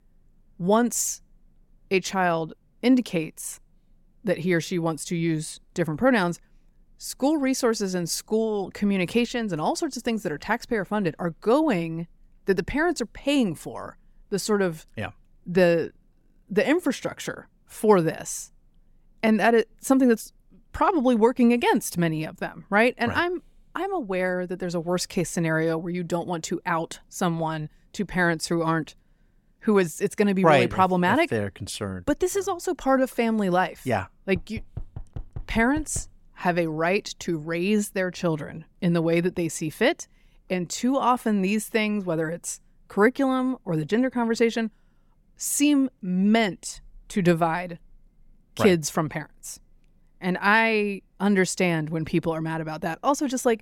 once a child indicates that he or she wants to use different pronouns, school resources and school communications and all sorts of things that are taxpayer funded are going that the parents are paying for the sort of yeah. the the infrastructure for this. And that is something that's probably working against many of them, right? And I'm I'm aware that there's a worst case scenario where you don't want to out someone to parents who aren't, who is it's going to be really problematic. They're concerned. But this is also part of family life. Yeah, like you, parents have a right to raise their children in the way that they see fit. And too often these things, whether it's curriculum or the gender conversation, seem meant to divide kids right. from parents and i understand when people are mad about that also just